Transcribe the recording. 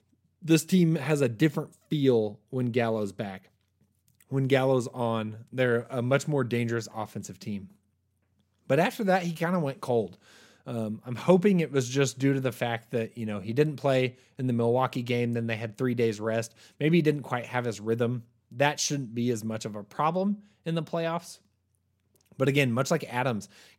this team has a different feel when gallo's back when gallo's on they're a much more dangerous offensive team but after that he kind of went cold um, I'm hoping it was just due to the fact that, you know, he didn't play in the Milwaukee game. Then they had three days rest. Maybe he didn't quite have his rhythm. That shouldn't be as much of a problem in the playoffs. But again, much like Adams,